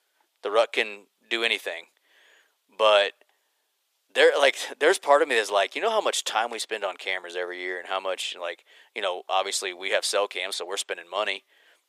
The rut can do anything, but there, like, there's part of me that's like, you know, how much time we spend on cameras every year, and how much, like, you know, obviously we have cell cams, so we're spending money